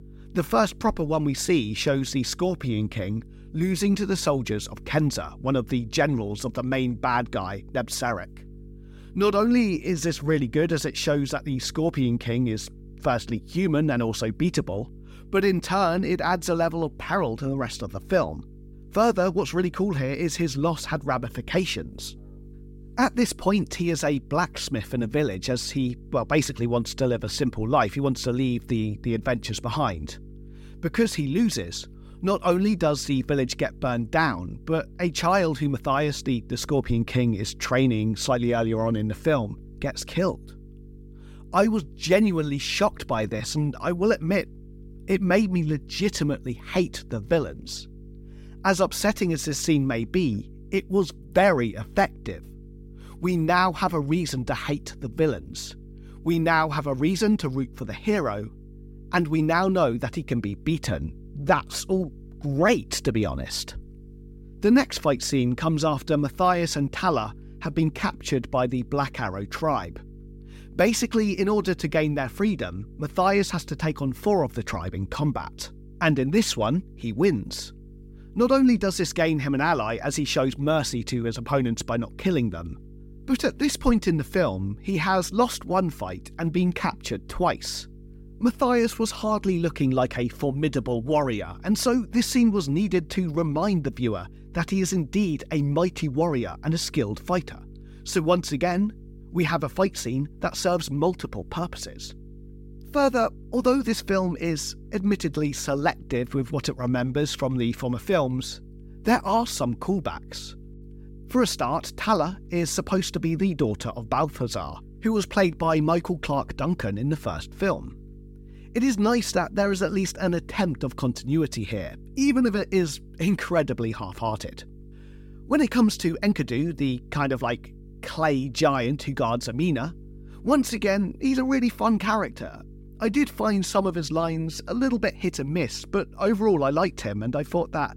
The first proper one we see shows the Scorpion King losing to the soldiers of Kenza, one of the generals of the main bad guy, Nebseric. Not only is this really good, as it shows that the Scorpion King is firstly human and also beatable, but in turn it adds a level of peril to the rest of the film. Further, what's really cool here is his loss had ramifications. At this point, he is a blacksmith in a village as he, well, basically wants to live a simple life. He wants to leave the, the adventures behind. Because he loses, not only does the village get burned down, but a child who Matthias, the, the Scorpion King, is training slightly earlier on in the film, gets killed. I was genuinely shocked by this, and I will admit, it made me legitimately hate the villains. As upsetting as this scene may be, it was very effective. We now have a reason to hate the villains. We now have a reason to root for the hero. And we now know that he can be beaten. That's all great, to be honest. The next fight scene comes after Matthias and Tala have been captured by the Black Arrow tribe. Basically, in order to gain their freedom, Matthias has to take on four of the tribe in combat. And in this one, he wins. Not only does this gain him an ally as he shows mercy to his opponents by not killing them, but at this point in the film, he has lost one fight and been captured twice. Matthias was hardly looking like a formidable warrior, and so this scene was needed to remind the viewer that he is indeed a mighty warrior and a skilled fighter. So once again, we have a fight scene that serves multiple purposes. Further, although this film is admittedly selective with what it remembers from the former films, there are some callbacks. For a start, Tala is supposed to be the daughter of Balthazar, who was played by Michael Clark Duncan in the first film. It is nice that there is at least an attempt of continuity here, even if it is incredibly half hearted. When it comes to Enkidu, the kind of like clay giant who guards Amina, once again, he's a really fun character. I did find some of his lines a little bit hit and miss, but overall I liked him and I thought that